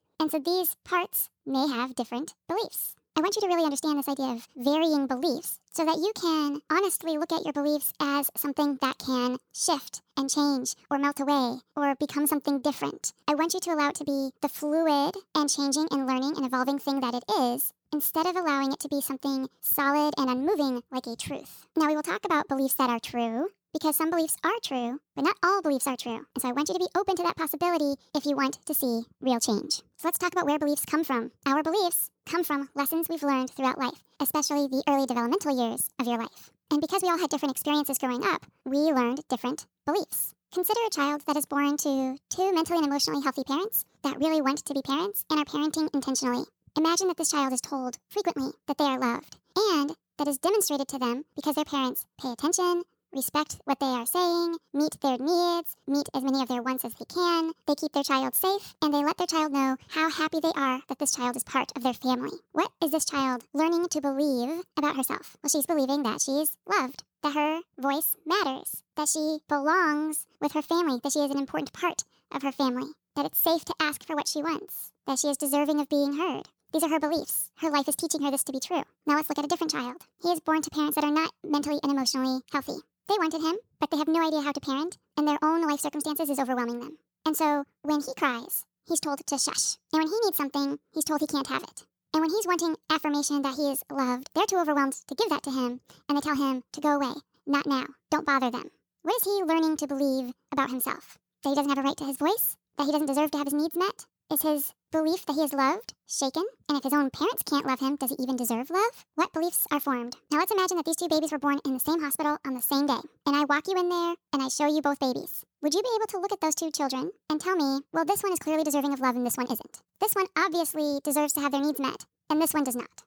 And so these parts may have different beliefs. I want you to really understand this idea of varying beliefs so that you can honestly look at your beliefs as something that can shift and change or melt away. Or become something different. I want you to allow it to be the fluid and changing and learning and evolving thing that it is, instead of allowing it to be something solid and unmoving like a truth. Now, we will talk about beliefs that are true because some beliefs are true, but not all beliefs are true. And so I want you to be open to that possibility if you want to see real change. So let's talk about where beliefs come from. Our beliefs come from lessons we've learned throughout life, especially the early developmental years of your life. And because we all had different experiences growing up, we learned different beliefs. Consider a child that is born to two mentally and emotionally healthy parents that really want to be parents and are parenting intentionally. Imagine that this child is told frequently that they are loved and that is demonstrated to them. Because their parents pay attention, respect what they are saying, meet their needs, meet as many of their wants as they can. They keep their child safe and they let their child know how happy they are that this child is part of their family. What is this child learning to believe about herself? Well, she's believing that she's loved, that her voice matters, that she belongs. With her family, that she is an important part of her family, that it's safe to ask for what she wants, that she is deserving of being heard. These are her beliefs. Her life is teaching her this to be true. Now let's look at a different child. He is born to parents that are not mentally and emotionally healthy. They wanted him, but they have no idea how to parent, and their own life circumstances is overwhelming them. And so when he cries, he's told to shush. And when he needs something, he's told he can't have it. And when he's wanting affirmation that he is loved, they're too overwhelmed to give that to him. And they tell him to go away, not now. Don't bother them. What is he learning to believe about himself? That he doesn't have a right to his voice? That he doesn't deserve to have his needs met? Is his belief that he is loved shaken? And if his own parents can't love him, does he even deserve love? What beliefs are formed? Now, let's imagine that these two babies were born in the same hospital on the same day, and I walk you in there and I show you both babies. Would you be able to look at those two children and tell me, well, this one is clearly deserving of love and this one isn't? This one obviously deserves to have their needs met, and this one does not.